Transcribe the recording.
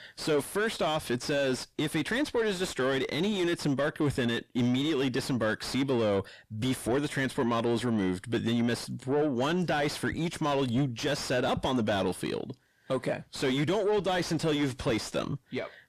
So, first off, it says if a transport is destroyed, any units embarked within it immediately disembark, see below, before the transport model is removed, but then you must roll one dice for each model you just set up on the battlefield. Okay. So you don't roll dice until you've placed them. Yep.